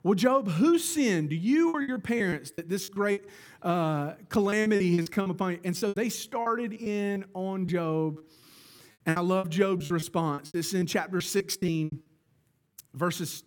well job who sinned you or your parents that this great uh, calamity has come upon you and so they started in on job and i love job's response it's in chapter 16 verses